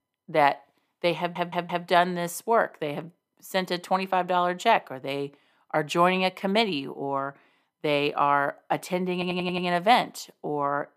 that they have done this work they have sent a $25 check or they are joining a committee or they are attending an event or